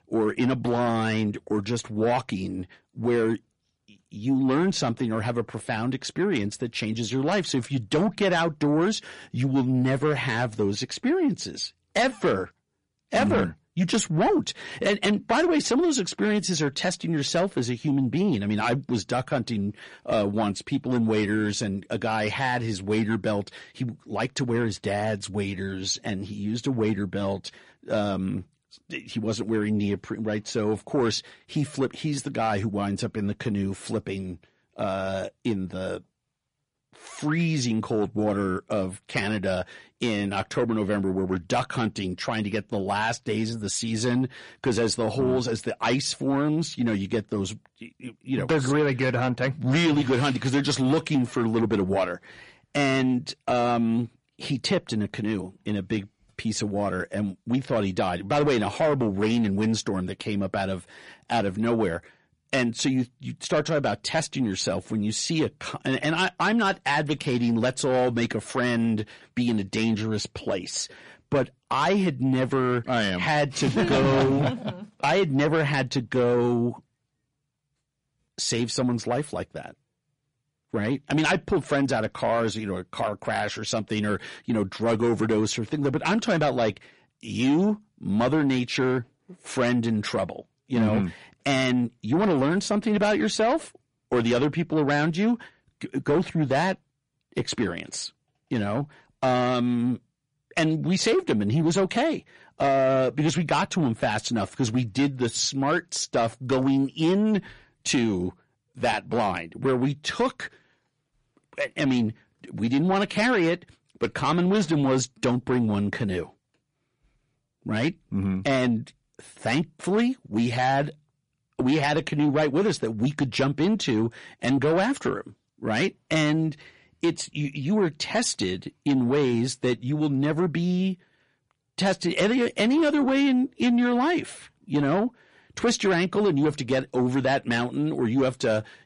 or in a blind or just walking where you learn something or have a profound experience that changes your life. So if you don't get outdoors, you will never have those experiences. Ever. Ever. Mm-hmm you just won't and and by the way some of those experiences are testing yourself as a human being i mean i was duck hunting uh, once people in waders and a guy had his wader belt he liked to wear his dad's waders and he used a wader belt um, he wasn't wearing neoprene right so of course he flipped he's the guy who winds up in the canoe flipping uh, in the Freezing cold water of Canada in October, November, where we're duck hunting, trying to get the last days of the season because as the holes mm. as the ice forms, you know, you get those you know they're really good hunting, really good hunting because they're just looking for a little bit of water. And, um he tipped in a canoe in a big piece of water, and we thought he died. by the way, in a horrible rain and windstorm that came up out of out of nowhere. And so you, you start talking about testing yourself when you see a, and, and I, I'm not advocating let's all make a friend be in a dangerous place, but I had never I am. had to go, I had never had to go save someone's life like that. Right. I mean, I pulled friends out of cars, you know, a car crash or something or, you know, drug overdose or things, but I'm talking about like you, Mother Nature, friend in trouble, you know? Mm-hmm and you want to learn something about yourself or the other people around you, go through that experience, you know. Um, and we saved him, and he was okay, uh, because we got to him fast enough because we did the smart stuff going in to that blind, where we took, i mean, we didn't want to carry it, but common wisdom was, don't bring one canoe. right. Mm-hmm. and thankfully, we had, we had a canoe right with us that we could jump into and go after him right and it's you you were tested in ways that you will never be tested any, any other way in in your life you know twist your ankle and you have to get over that mountain or you have to